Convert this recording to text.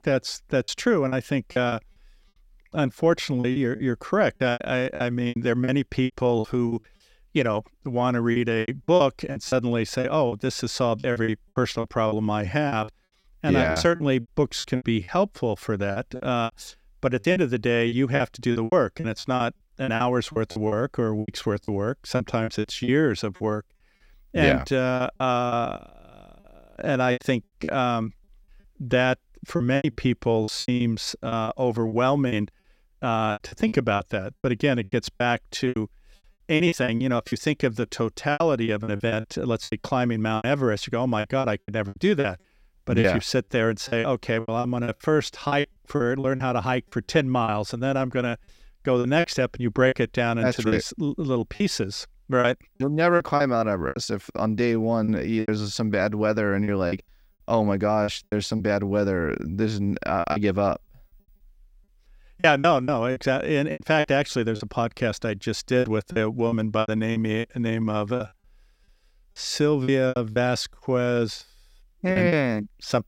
that's that's true, and I think uh, unfortunately, you're, you're correct. I, I, I mean, there are many people who, you know, want to read a book and suddenly say, "Oh, this has solved every personal problem I have," and yeah. I, certainly books can be helpful for that. Uh, but at the end of the day you have to do the work and it's not an hour's worth of work or a week's worth of work sometimes it's years of work and, yeah. uh, uh, and i think um, that for many people seems uh, overwhelming uh, to think about that but again it gets back to anything you know if you think of the totality of an event let's say climbing mount everest you go oh my god i could never do that but yeah. if you sit there and say, okay, well, I'm going to first hike for, learn how to hike for 10 miles, and then I'm going to go the next step and you break it down into That's these right. l- little pieces, right? You'll never climb Mount Everest if on day one yeah, there's some bad weather and you're like, oh my gosh, there's some bad weather. This is, I, I give up. Yeah, no, no, exactly. In, in fact, actually, there's a podcast I just did with a woman by the name, name of uh, Sylvia Vasquez. And and